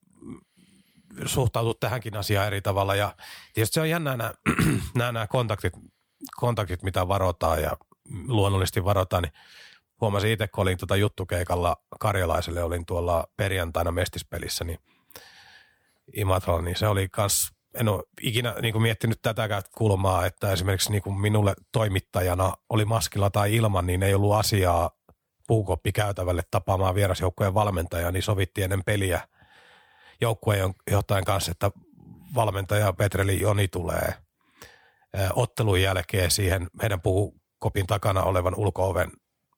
Suhtautuu tähänkin asiaan eri tavalla. ja Tietysti se on jännä nämä kontaktit, kontaktit mitä varotaan ja luonnollisesti varotaan. Niin huomasin itse, kun olin tuota juttukeikalla Karjalaiselle, olin tuolla perjantaina mestispelissä, niin Imatralla, niin se oli myös, en ole ikinä niin kuin miettinyt tätä kulmaa, että esimerkiksi niin kuin minulle toimittajana oli maskilla tai ilman, niin ei ollut asiaa puukoppi käytävälle tapaamaan vierasjoukkojen valmentajaa, niin sovittiin ennen peliä joukkueen johtajan kanssa, että valmentaja Petreli Joni tulee ottelun jälkeen siihen meidän kopin takana olevan ulkooven